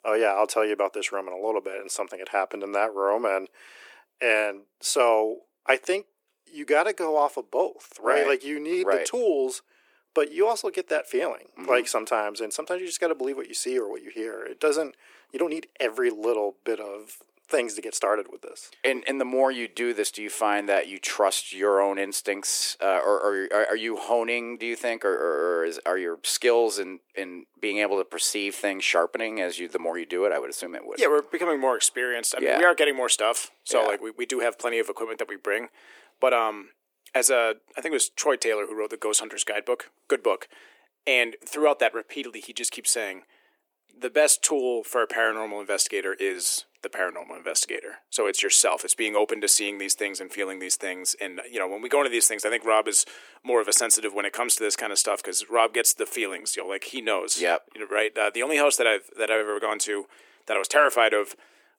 "Oh yeah, I'll tell you about this room in a little bit." And something had happened in that room, and and so I think you got to go off of both, right? right. Like you need right. the tools, but you also get that feeling, mm-hmm. like sometimes. And sometimes you just got to believe what you see or what you hear. It doesn't. You don't need every little bit of things to get started with this and and the more you do this do you find that you trust your own instincts uh, or, or are you honing do you think or, or is, are your skills in, in being able to perceive things sharpening as you the more you do it i would assume it would yeah we're becoming more experienced i mean yeah. we are getting more stuff so yeah. like we, we do have plenty of equipment that we bring but um as a i think it was troy taylor who wrote the ghost hunter's guidebook good book and throughout that repeatedly he just keeps saying the best tool for a paranormal investigator is the paranormal investigator so it's yourself it's being open to seeing these things and feeling these things and you know when we go into these things i think rob is more of a sensitive when it comes to this kind of stuff because rob gets the feelings you know like he knows yeah you know, right uh, the only house that i've that i've ever gone to that i was terrified of